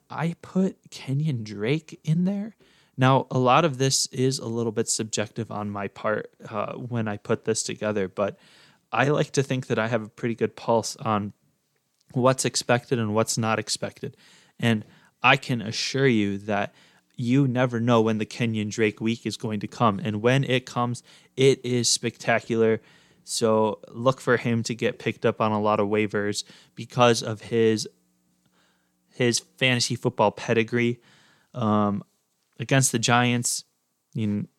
i put kenyan drake in there now a lot of this is a little bit subjective on my part uh, when i put this together but i like to think that i have a pretty good pulse on what's expected and what's not expected and i can assure you that you never know when the kenyan drake week is going to come and when it comes it is spectacular so look for him to get picked up on a lot of waivers because of his his fantasy football pedigree um against the giants in